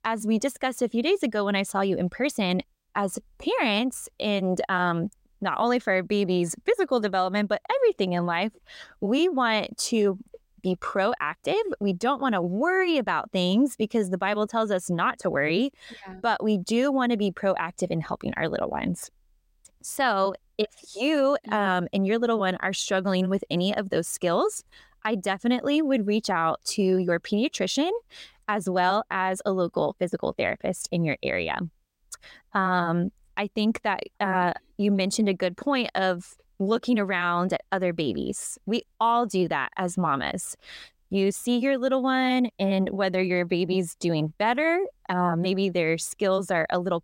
as we discussed a few days ago when I saw you in person, as parents and um, not only for a baby's physical development, but everything in life, we want to be proactive. We don't want to worry about things because the Bible tells us not to worry. Yeah. But we do want to be proactive in helping our little ones. So if you um, and your little one are struggling with any of those skills, I definitely would reach out to your pediatrician as well as a local physical therapist in your area. Um I think that uh you mentioned a good point of looking around at other babies. We all do that as mamas. You see your little one, and whether your baby's doing better, um, maybe their skills are a little,